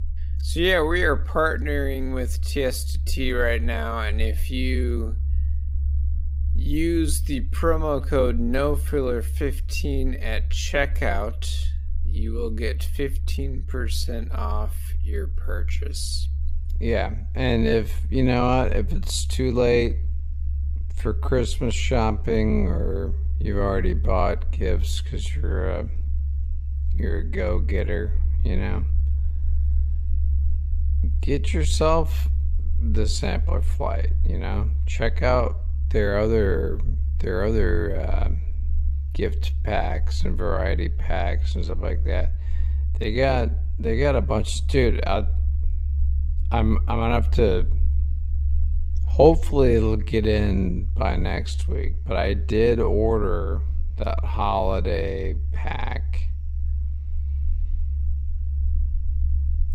So yeah, we are partnering with TSTT right now, and if you use the promo code NoFiller15 at checkout, you will get fifteen percent off your purchase. Yeah, and if you know what, if it's too late for Christmas shopping or you've already bought gifts because you're a you're a go getter, you know, get yourself the sampler flight. You know, check out their other their other uh, gift packs and variety packs and stuff like that. They got they got a bunch of dude. i I'm, I'm gonna have to. Hopefully it'll get in by next week. But I did order that holiday pack,